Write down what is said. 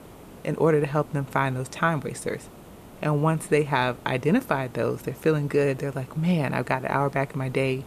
in order to help them find those time wasters. And once they have identified those, they're feeling good, they're like, man, I've got an hour back in my day.